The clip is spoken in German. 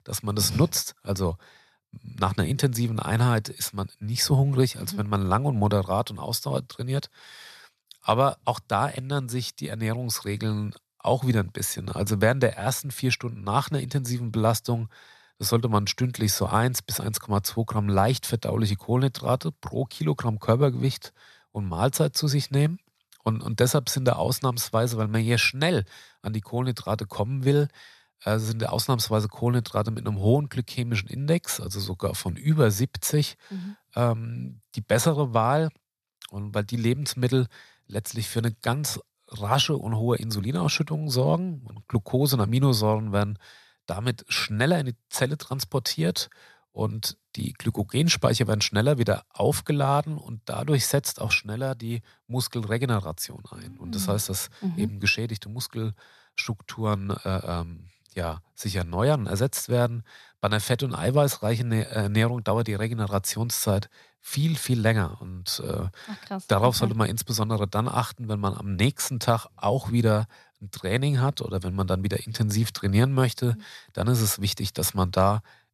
dass man das nutzt. Also nach einer intensiven Einheit ist man nicht so hungrig, als wenn man lang und moderat und ausdauernd trainiert. Aber auch da ändern sich die Ernährungsregeln auch wieder ein bisschen. Also während der ersten vier Stunden nach einer intensiven Belastung das sollte man stündlich so 1 bis 1,2 Gramm leicht verdauliche Kohlenhydrate pro Kilogramm Körpergewicht und Mahlzeit zu sich nehmen. Und, und deshalb sind da Ausnahmsweise, weil man hier schnell an die Kohlenhydrate kommen will, sind der Ausnahmsweise Kohlenhydrate mit einem hohen glykämischen Index, also sogar von über 70, mhm. ähm, die bessere Wahl, und weil die Lebensmittel letztlich für eine ganz rasche und hohe Insulinausschüttung sorgen und Glukose und Aminosäuren werden damit schneller in die Zelle transportiert und die Glykogenspeicher werden schneller wieder aufgeladen und dadurch setzt auch schneller die Muskelregeneration ein mhm. und das heißt, dass mhm. eben geschädigte Muskelstrukturen äh, ähm, ja, sich erneuern, ersetzt werden. Bei einer fett- und eiweißreichen Ernährung dauert die Regenerationszeit viel, viel länger. Und äh, Ach, krass, darauf nicht. sollte man insbesondere dann achten, wenn man am nächsten Tag auch wieder ein Training hat oder wenn man dann wieder intensiv trainieren möchte, dann ist es wichtig, dass man da